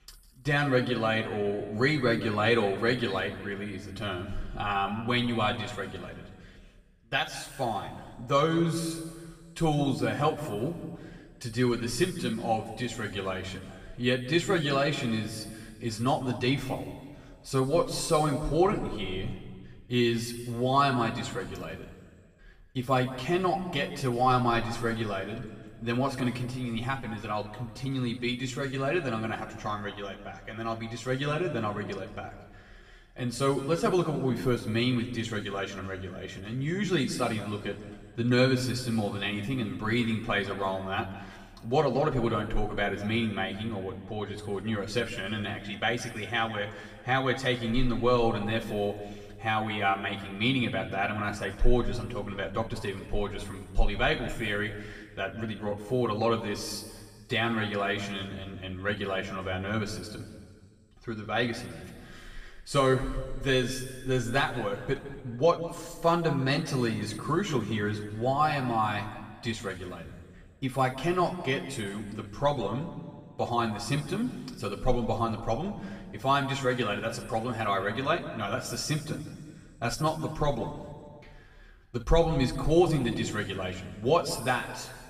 down regulate or re-regulate or regulate really is the term um, when you are dysregulated that's fine those tools are helpful to deal with the symptom of dysregulation yet dysregulation is is not the default so, what's so important here is why am I dysregulated? If I cannot get to why am I dysregulated, then what's going to continually happen is that I'll continually be dysregulated, then I'm going to have to try and regulate back. And then I'll be dysregulated, then I'll regulate back. And so, let's have a look at what we first mean with dysregulation and regulation. And usually, it's starting to look at the nervous system more than anything, and breathing plays a role in that. What a lot of people don't talk about is meaning making, or what Porges called neuroception, and actually, basically, how we're, how we're taking in the world and therefore how we are making meaning about that. And when I say Porges, I'm talking about Dr. Stephen Porges from Polyvagal Theory that really brought forward a lot of this downregulation and, and regulation of our nervous system through the vagus nerve. So there's, there's that work. But what fundamentally is crucial here is why am I dysregulated? If I cannot get to the problem behind the symptom, so the problem behind the problem, if I'm dysregulated, that's a problem. How do I regulate? No, that's the symptom. That's not the problem. The problem is causing the dysregulation. What's that?